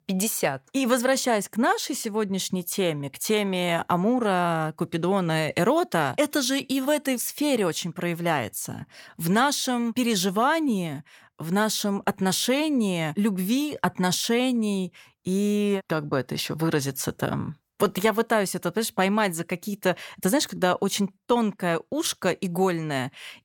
50. И возвращаясь к нашей сегодняшней теме, к теме Амура, Купидона, Эрота, это же и в этой сфере очень проявляется. В нашем переживании, в нашем отношении, любви, отношений и как бы это еще выразиться там вот я пытаюсь это поймать за какие-то. Это знаешь, когда очень тонкое ушко игольное,